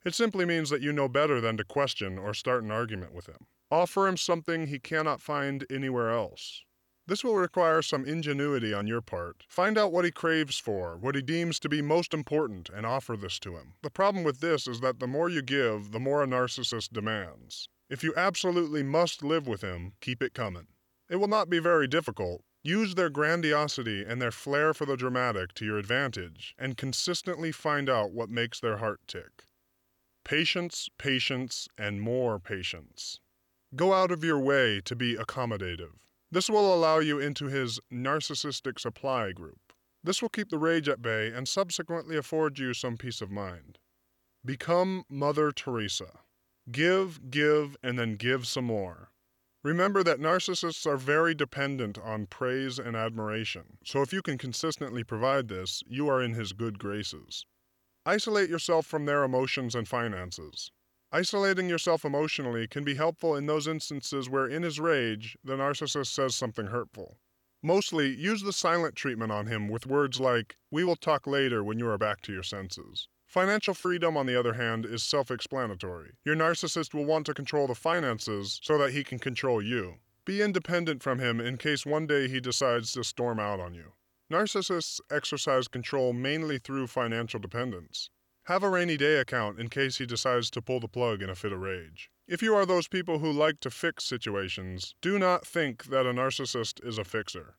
It simply means that you know better than to question or start an argument with him. Offer him something he cannot find anywhere else. This will require some ingenuity on your part. Find out what he craves for, what he deems to be most important, and offer this to him. The problem with this is that the more you give, the more a narcissist demands. If you absolutely must live with him, keep it coming. It will not be very difficult. Use their grandiosity and their flair for the dramatic to your advantage, and consistently find out what makes their heart tick. Patience, patience, and more patience. Go out of your way to be accommodative. This will allow you into his narcissistic supply group. This will keep the rage at bay and subsequently afford you some peace of mind. Become Mother Teresa. Give, give and then give some more. Remember that narcissists are very dependent on praise and admiration. So if you can consistently provide this, you are in his good graces. Isolate yourself from their emotions and finances. Isolating yourself emotionally can be helpful in those instances where, in his rage, the narcissist says something hurtful. Mostly, use the silent treatment on him with words like, We will talk later when you are back to your senses. Financial freedom, on the other hand, is self explanatory. Your narcissist will want to control the finances so that he can control you. Be independent from him in case one day he decides to storm out on you. Narcissists exercise control mainly through financial dependence. Have a rainy day account in case he decides to pull the plug in a fit of rage. If you are those people who like to fix situations, do not think that a narcissist is a fixer.